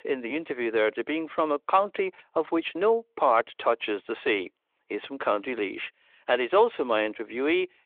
in the interview there to being from a county of which no part touches the sea. He's from County Leash, and he's also my interviewee